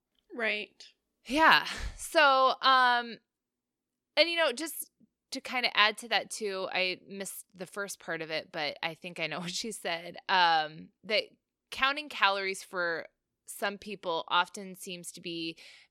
right yeah so um and you know just to kind of add to that too i missed the first part of it but i think i know what she said um that counting calories for some people often seems to be